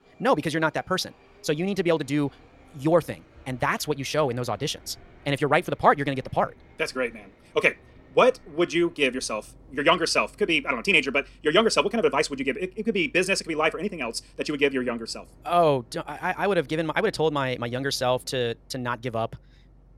no because you're not that person so you need to be able to do your thing and that's what you show in those auditions and if you're right for the part, you're going to get the part. That's great, man. Okay, what would you give yourself? Your younger self could be—I don't know—teenager, but your younger self. What kind of advice would you give? It, it could be business, it could be life, or anything else that you would give your younger self. Oh, I, I would have given—I would have told my my younger self to to not give up